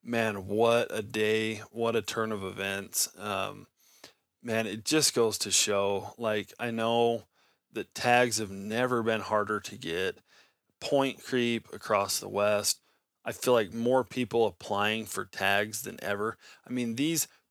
man what a day what a turn of events um, man it just goes to show like i know that tags have never been harder to get point creep across the west i feel like more people applying for tags than ever i mean these